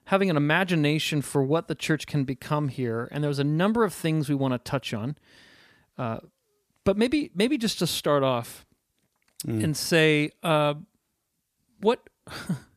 having an imagination for what the church can become here and there's a number of things we want to touch on, uh, but maybe maybe just to start off mm. and say uh, what